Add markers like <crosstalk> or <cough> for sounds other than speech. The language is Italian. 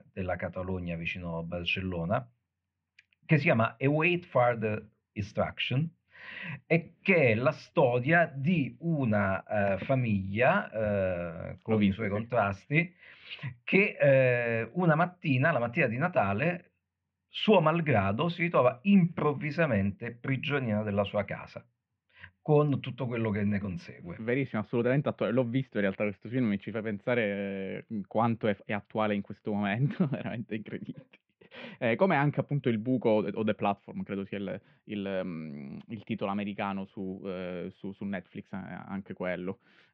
della catalogna vicino a Barcellona che si chiama A Wait for the instruction, e che è la storia di una uh, famiglia, uh, con visto, i suoi sì. contrasti, che uh, una mattina, la mattina di Natale, suo malgrado, si ritrova improvvisamente prigioniera della sua casa, con tutto quello che ne consegue. Verissimo, assolutamente attuale, l'ho visto in realtà questo film, mi ci fa pensare eh, quanto è, f- è attuale in questo momento, <ride> veramente incredibile. <ride> Eh, come anche appunto il buco o The Platform credo sia il, il, il titolo americano su, eh, su, su Netflix eh, anche quello